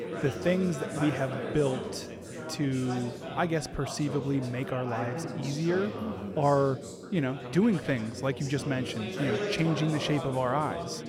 the things that we have built to, I guess, perceivably make our lives easier mm-hmm. are, you know, doing things like you just mentioned, you know, changing the shape of our eyes.